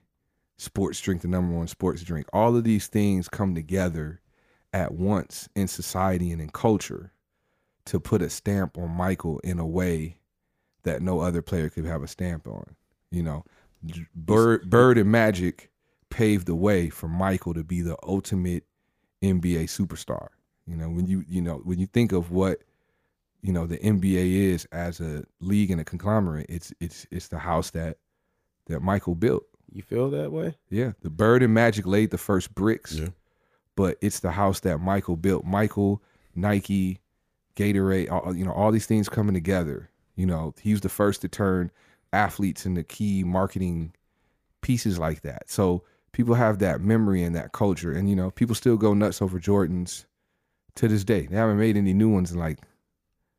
Sports drink, the number one sports drink. All of these things come together at once in society and in culture to put a stamp on Michael in a way that no other player could have a stamp on. You know, Bird, Bird, and Magic paved the way for Michael to be the ultimate NBA superstar. You know, when you you know when you think of what you know the NBA is as a league and a conglomerate, it's it's it's the house that that Michael built. You feel that way? Yeah, the bird and magic laid the first bricks, yeah. but it's the house that Michael built. Michael, Nike, Gatorade, all, you know all these things coming together. You know he was the first to turn athletes into key marketing pieces like that. So people have that memory and that culture, and you know people still go nuts over Jordans to this day. They haven't made any new ones in like